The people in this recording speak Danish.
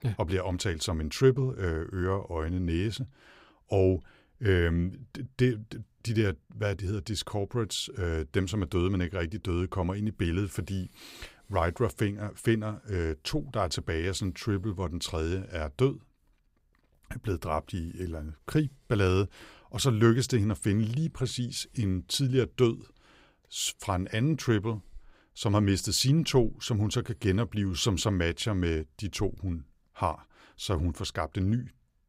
Og bliver omtalt som en triple, øh, øre, øjne, næse. Og øh, de, de, de der, hvad de hedder, discorporates, øh, dem som er døde, men ikke rigtig døde, kommer ind i billedet, fordi finger finder øh, to, der er tilbage af sådan en triple, hvor den tredje er død er blevet dræbt i en eller anden krigballade, og så lykkes det hende at finde lige præcis en tidligere død fra en anden triple, som har mistet sine to, som hun så kan genopleve, som så matcher med de to, hun har. Så hun får skabt en ny